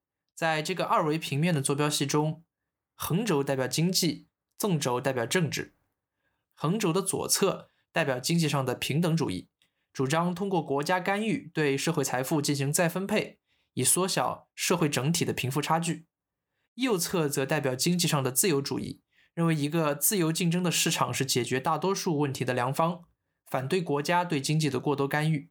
在这个二维平面的坐标系中，横轴代表经济。纵轴代表政治，横轴的左侧代表经济上的平等主义，主张通过国家干预对社会财富进行再分配，以缩小社会整体的贫富差距；右侧则代表经济上的自由主义，认为一个自由竞争的市场是解决大多数问题的良方，反对国家对经济的过多干预